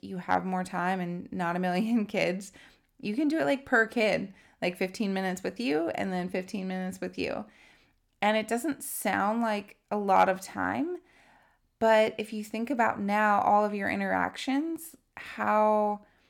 you have more time and not a million kids, you can do it like per kid, like 15 minutes with you and then 15 minutes with you. And it doesn't sound like a lot of time, but if you think about now all of your interactions, how